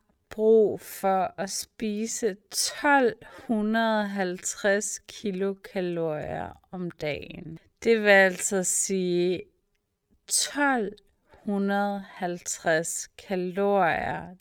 brug for at spise 1250 kilokalorier om dagen. Det vil altså sige 1250 kalorier